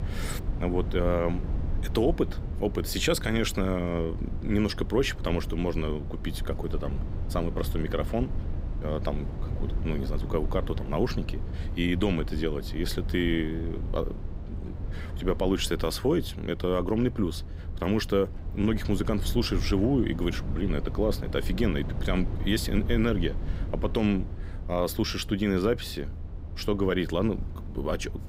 Вот а, это опыт. Опыт сейчас, конечно, немножко проще, потому что можно купить какой-то там самый простой микрофон, а, там какую-то, ну, не знаю, звуковую карту, там, наушники, и дома это делать, если ты... У тебя получится это освоить это огромный плюс. Потому что многих музыкантов слушаешь вживую и говоришь: блин, это классно, это офигенно. И ты прям есть энергия. А потом слушаешь студийные записи, что говорить. Ладно, а чё,